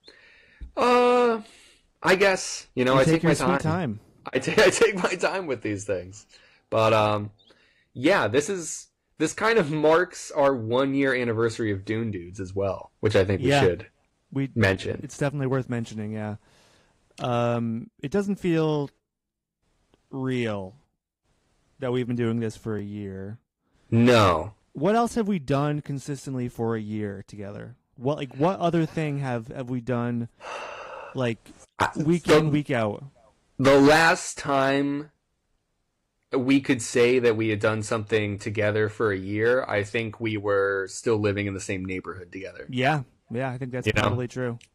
Uh I guess you know. You I take, take your my sweet time. time. I, t- I take my time with these things. But um, yeah, this is this kind of marks our one year anniversary of Dune Dudes as well, which I think we yeah. should we mention. It's definitely worth mentioning. Yeah, um, it doesn't feel. Real, that we've been doing this for a year. No. What else have we done consistently for a year together? What like what other thing have have we done, like week the, in week out? The last time we could say that we had done something together for a year, I think we were still living in the same neighborhood together. Yeah, yeah, I think that's totally you know? true.